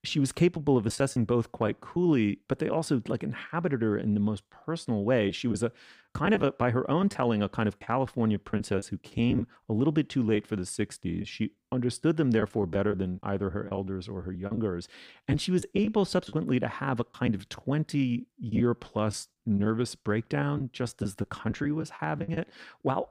she was capable of assessing both quite coolly, but they also like inhabited her in the most personal way. she was a kind of a, by her own telling, a kind of california princess who came a little bit too late for the 60s. She understood them, therefore, better than either her elders or her youngers. And she was able subsequently to have a kind of 20 year plus nervous breakdown, just as the country was having it, while